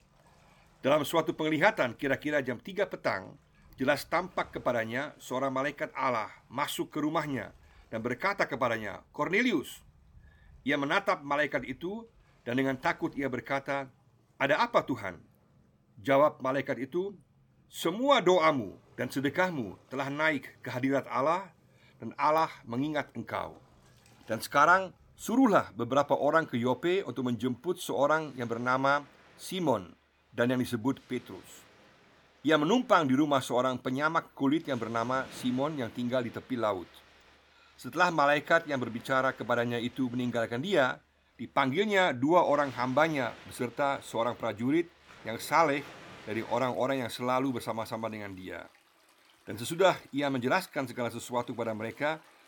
Dalam suatu penglihatan, kira-kira jam tiga petang, jelas tampak kepadanya seorang malaikat Allah masuk ke rumahnya dan berkata kepadanya, "Cornelius." Ia menatap malaikat itu dan dengan takut ia berkata, ada apa, Tuhan? Jawab malaikat itu, "Semua doamu dan sedekahmu telah naik ke hadirat Allah, dan Allah mengingat engkau. Dan sekarang suruhlah beberapa orang ke Yope untuk menjemput seorang yang bernama Simon, dan yang disebut Petrus." Ia menumpang di rumah seorang penyamak kulit yang bernama Simon yang tinggal di tepi laut. Setelah malaikat yang berbicara kepadanya itu meninggalkan dia. Dipanggilnya dua orang hambanya beserta seorang prajurit yang saleh dari orang-orang yang selalu bersama-sama dengan dia. Dan sesudah ia menjelaskan segala sesuatu kepada mereka,